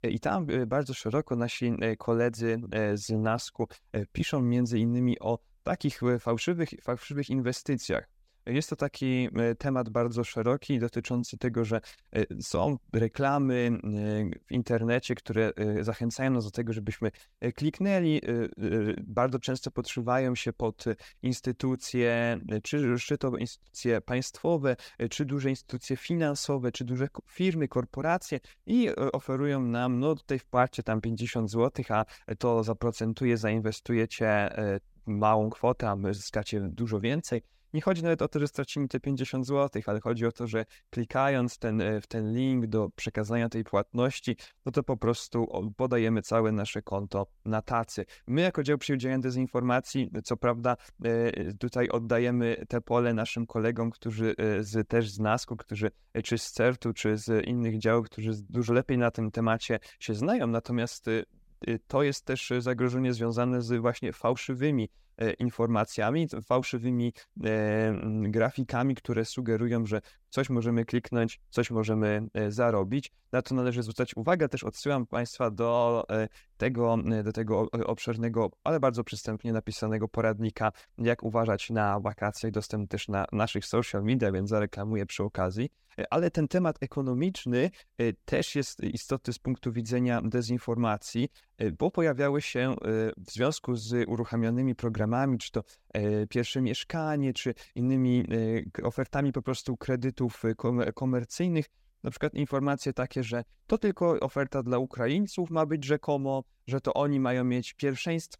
I tam bardzo szeroko nasi koledzy z nasku piszą między innymi o takich fałszywych, fałszywych inwestycjach. Jest to taki temat bardzo szeroki dotyczący tego, że są reklamy w internecie, które zachęcają nas do tego, żebyśmy kliknęli. Bardzo często podszywają się pod instytucje, czy, czy to instytucje państwowe, czy duże instytucje finansowe, czy duże firmy, korporacje i oferują nam no, tutaj wpłacie tam 50 zł, a to zaprocentuje, zainwestujecie małą kwotę, a my zyskacie dużo więcej. Nie chodzi nawet o to, że stracimy te 50 zł, ale chodzi o to, że klikając ten, w ten link do przekazania tej płatności, no to po prostu podajemy całe nasze konto na tacy. My jako dział przyrodziany z informacji, co prawda tutaj oddajemy te pole naszym kolegom, którzy z, też z nasku, którzy czy z CERT-u, czy z innych działów, którzy dużo lepiej na tym temacie się znają, natomiast to jest też zagrożenie związane z właśnie fałszywymi, informacjami fałszywymi e, grafikami które sugerują że coś możemy kliknąć coś możemy e, zarobić na to należy zwrócić uwagę też odsyłam państwa do e, tego e, do tego obszernego ale bardzo przystępnie napisanego poradnika jak uważać na wakacjach dostęp też na naszych social media więc zareklamuję przy okazji e, ale ten temat ekonomiczny e, też jest istotny z punktu widzenia dezinformacji bo pojawiały się w związku z uruchomionymi programami, czy to pierwsze mieszkanie, czy innymi ofertami po prostu kredytów komer- komercyjnych, na przykład informacje takie, że to tylko oferta dla Ukraińców ma być rzekomo, że to oni mają mieć